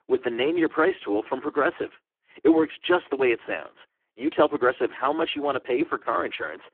with the Name Your Price tool from Progressive. It works just the way it sounds. You tell Progressive how much you want to pay for car insurance,